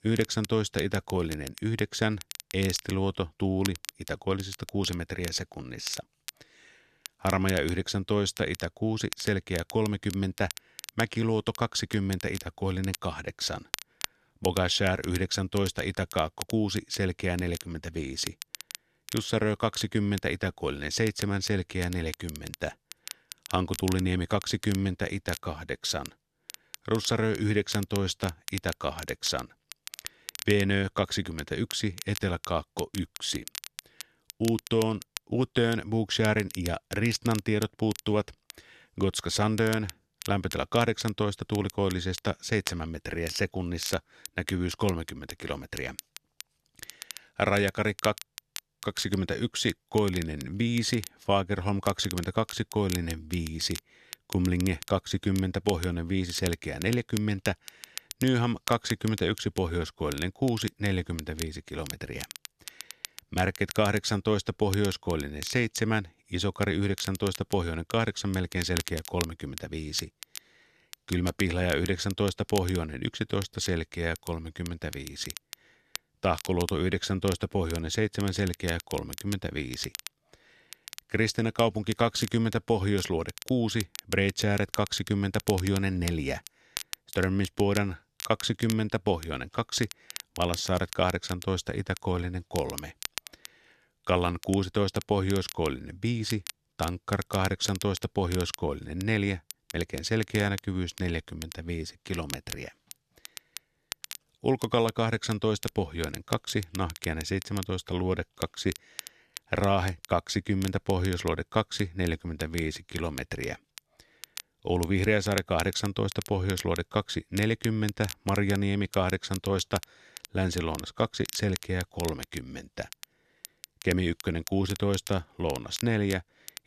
19, Itäkoillinen 9. Eestiluoto, tuuli, Itäkoillisesta 6 metriä sekunnissa. Harmaja 19, Itä 6, Selkeä 30, Mäkiluoto 20, Itä 8. Bogashar 19, Itä 6, Selkeä 45. Jussarö 20, Itä 7, Selkeä 40. Hankutulliniemi 20, Itä 8. Russarö 19, Itä 8. VNö 21, Etelä Kaakko 1. Uuttoon Uutöön, Buksjärin ja Ristnan tiedot puuttuvat. Gotska Sandöön, lämpötila 18 tuulikoillisesta 7 metriä sekunnissa, näkyvyys 30 kilometriä. Rajakari 21, koillinen 5, Fagerholm 22, koillinen 5, Kumlinge 20, pohjoinen 5, selkeä 40, Nyham 21, pohjoiskoillinen 6, 45 kilometriä. Märket 18, pohjoiskoillinen 7, isokari 19, pohjoinen 8, melkein selkeä 35. ja 19, pohjoinen 11, selkeä 35. Tahkoluoto 19, pohjoinen 7, selkeä 35. Kristenä kaupunki 20, pohjoisluode 6, Breitsääret 20, pohjoinen 4. Störmispuodan 20, pohjoinen 2, Valassaaret 18, itäkoillinen 3. Kallan 16, pohjoiskoollinen 5, Tankkar 18, pohjoiskoollinen 4, melkein selkeä näkyvyys 45 kilometriä. Ulkokalla 18, pohjoinen 2, Nahkianen 17, luode 2, Raahe 20, pohjoisluode 2, 45 kilometriä. Oulu-Vihreäsaari 18, pohjoisluode 2, 40, Marjaniemi 18, Länsiluonnas 2, selkeä 30. Kemi 116, 16, lounas 4